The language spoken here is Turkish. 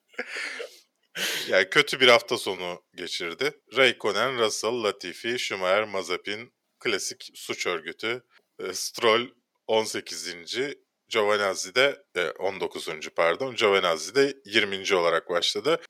yani kötü bir hafta sonu geçirdi. Raykonen, Russell, Latifi, Schumacher Mazapin, klasik suç örgütü. Stroll 18. Covanazzi'de 19. Pardon Giovanna'si de 20. olarak başladı.